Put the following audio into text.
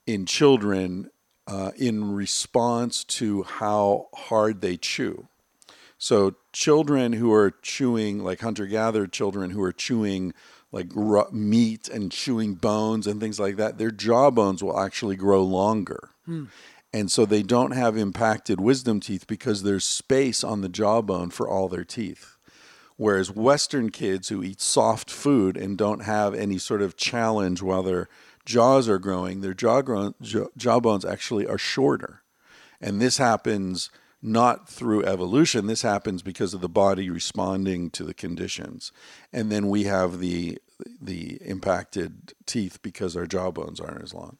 in children uh, in response to how hard they chew. So, children who are chewing, like hunter gatherer children who are chewing like r- meat and chewing bones and things like that, their jawbones will actually grow longer. Mm. And so they don't have impacted wisdom teeth because there's space on the jawbone for all their teeth. Whereas, Western kids who eat soft food and don't have any sort of challenge while they're jaws are growing their jaw gro- jaw bones actually are shorter and this happens not through evolution this happens because of the body responding to the conditions and then we have the the impacted teeth because our jaw bones aren't as long